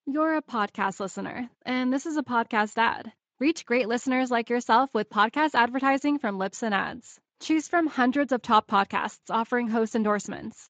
You're a podcast listener, and this is a podcast ad. Reach great listeners like yourself with podcast advertising from Lips and Ads. Choose from hundreds of top podcasts offering host endorsements,